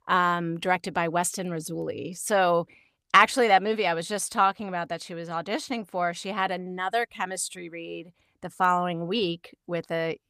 um directed by Weston Razuli. So, Actually, that movie I was just talking about that she was auditioning for, she had another chemistry read the following week with a